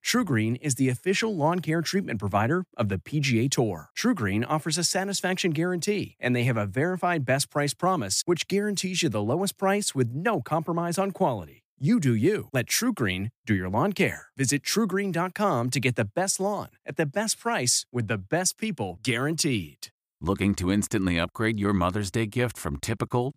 True green is the official lawn care treatment provider of the PGA Tour. True green offers a satisfaction guarantee, and they have a verified best price promise, which guarantees you the lowest price with no compromise on quality. You do you. Let TrueGreen do your lawn care. Visit truegreen.com to get the best lawn at the best price with the best people guaranteed. Looking to instantly upgrade your Mother's Day gift from typical